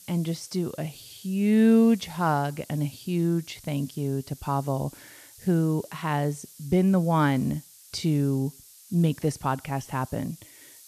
and just do a huge hug and a huge thank you to Pavel, who has been the one to make this podcast happen